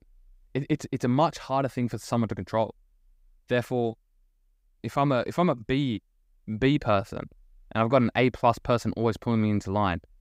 it, it's it's a much harder thing for someone to control. Therefore, if I'm a if I'm a B B person, and I've got an A plus person always pulling me into line.